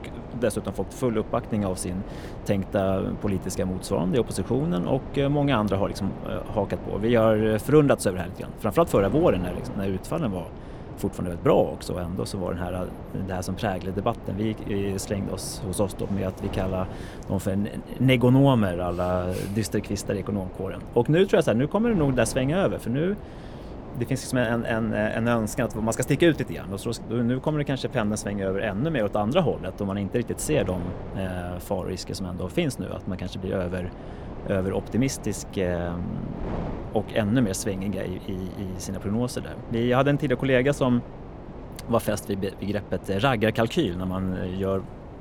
dessutom fått full uppbackning av sin tänkta politiska motsvarande i oppositionen. Och eh, många andra har liksom, eh, hakat på. Vi har förundrats över det här lite grann. Framförallt förra våren när, liksom, när utfallen var fortfarande väldigt bra också. Ändå så var det här, det här som präglade debatten. Vi slängde oss hos oss då med att vi kallar dem för ne- negonomer, alla dysterkvistar i ekonomkåren. Och nu tror jag att det, det där kommer att svänga över. För nu det finns liksom en, en, en önskan att man ska sticka ut lite igen. Nu kommer det kanske pendeln svänga över ännu mer åt andra hållet, om man inte riktigt ser de eh, farorisker som ändå finns nu. Att man kanske blir överoptimistisk över eh, och ännu mer svängiga i, i, i sina prognoser. Där. Vi hade en tidigare kollega som var fäst vid begreppet raggarkalkyl. När man gör,